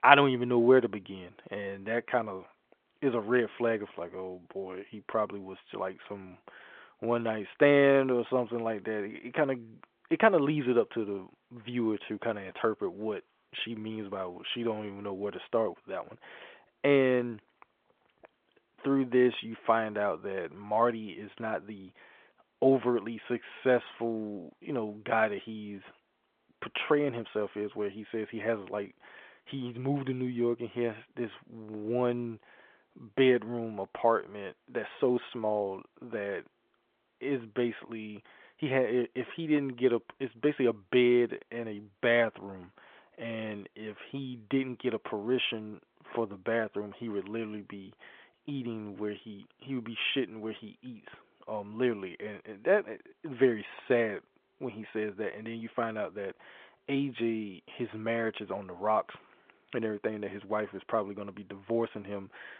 I don't even know where to begin. And that kind of is a red flag of like, oh boy, he probably was to like some one night stand or something like that. It kind of it kind of leaves it up to the viewer to kind of interpret what she means by she don't even know where to start with that one, and through this you find out that Marty is not the overtly successful, you know, guy that he's portraying himself as where he says he has like he's moved to New York and he has this one bedroom apartment that's so small that is basically he had if he didn't get a it's basically a bed and a bathroom and if he didn't get a partition for the bathroom he would literally be eating where he he would be shitting where he eats um literally and, and that is very sad when he says that and then you find out that aj his marriage is on the rocks and everything that his wife is probably going to be divorcing him